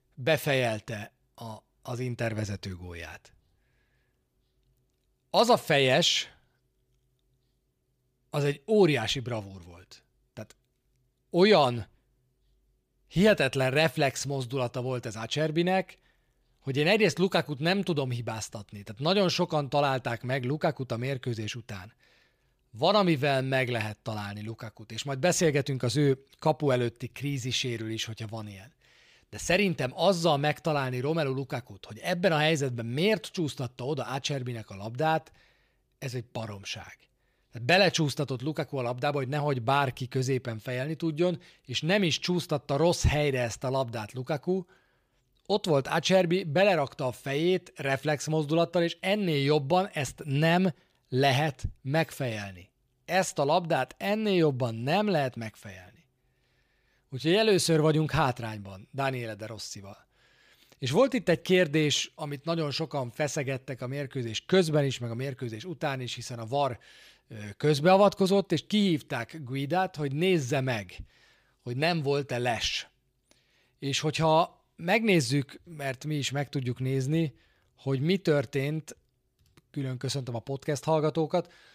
befejelte a, az intervezető Az a fejes, az egy óriási bravúr volt. Tehát olyan hihetetlen reflex mozdulata volt ez Acerbinek, hogy én egyrészt Lukákut nem tudom hibáztatni. Tehát nagyon sokan találták meg Lukákut a mérkőzés után. Van, amivel meg lehet találni Lukakut, és majd beszélgetünk az ő kapu előtti kríziséről is, hogyha van ilyen. De szerintem azzal megtalálni Romelu Lukákut, hogy ebben a helyzetben miért csúsztatta oda Acerbinek a labdát, ez egy paromság belecsúsztatott Lukaku a labdába, hogy nehogy bárki középen fejelni tudjon, és nem is csúsztatta rossz helyre ezt a labdát Lukaku. Ott volt Acerbi, belerakta a fejét reflex mozdulattal, és ennél jobban ezt nem lehet megfejelni. Ezt a labdát ennél jobban nem lehet megfejelni. Úgyhogy először vagyunk hátrányban, Daniele de Rosszival. És volt itt egy kérdés, amit nagyon sokan feszegettek a mérkőzés közben is, meg a mérkőzés után is, hiszen a VAR Közbeavatkozott, és kihívták Guidát, hogy nézze meg, hogy nem volt-e les. És hogyha megnézzük, mert mi is meg tudjuk nézni, hogy mi történt, külön köszöntöm a podcast hallgatókat.